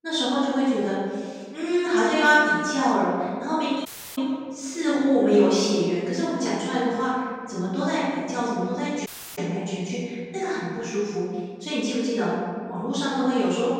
那时候就会觉得，嗯，好像又要比较了。然后明明似乎我们有血缘，可是我们讲出来的话。怎么都在比较，怎么都在卷来卷去，那个很不舒服。所以你记不记得，网络上都会有说